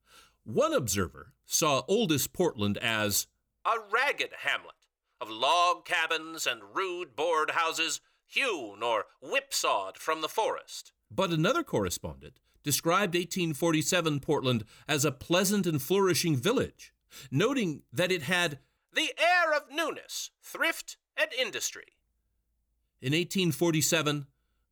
One observer Saw oldest Portland as a ragged hamlet of log cabins and rude board houses hewn or whipsawed from the forest. But another correspondent described 1847 Portland as a pleasant and flourishing village, noting that it had the air of newness, thrift, and industry. In 1847,